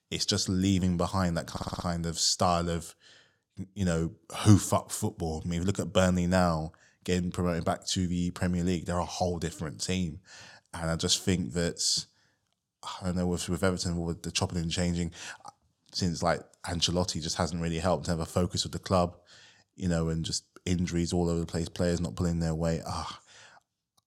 It's just leaving behind that kind of style of, you know, hoof up football. I mean, look at Burnley now getting promoted back to the Premier League; they're a whole different team. And I just think that I don't know if with, with Everton, with the chopping and changing since like Ancelotti just hasn't really helped to have a focus with the club, you know, and just. Injuries all over the place. Players not pulling their weight. Ah,